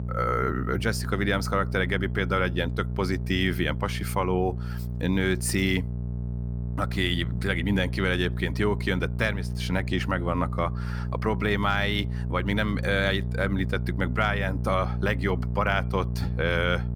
Jessica Williams karaktere, Gabi például egy ilyen tök pozitív, ilyen pasifaló, nőci, aki így, mindenkivel egyébként jó kijön, de természetesen neki is megvannak a, a problémái, vagy még nem említettük meg bryant a legjobb barátot. E-